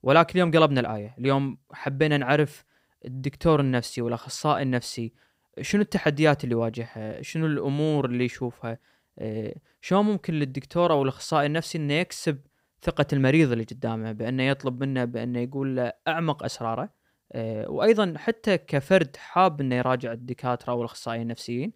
ولكن اليوم قلبنا الايه اليوم حبينا نعرف الدكتور النفسي والاخصائي النفسي شنو التحديات اللي يواجهها؟ شنو الامور اللي يشوفها؟ أه شلون ممكن للدكتور او الاخصائي النفسي انه يكسب ثقه المريض اللي قدامه بانه يطلب منه بانه يقول له اعمق اسراره؟ أه وايضا حتى كفرد حاب انه يراجع الدكاتره الأخصائيين النفسيين،